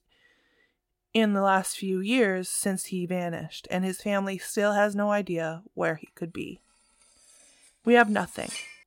in the last few years since he vanished, and his family still has no idea where he could be. We have nothing.